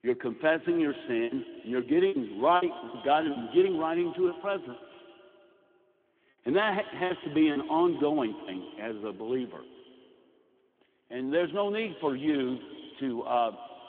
you're confessing your sin, and you're getting right with God, and getting right into His presence. And that has to be an ongoing thing as a believer. And there's no need for you to uh,